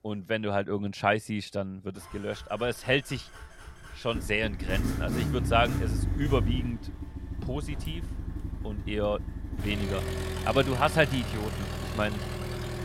und wenn du halt irgendeinen Scheiß siehst, dann wird es gelöscht. Aber es hält sich schon sehr in Grenzen. Also ich würde sagen, es ist überwiegend positiv und eher weniger. Aber du hast halt die Idioten. Ich meine,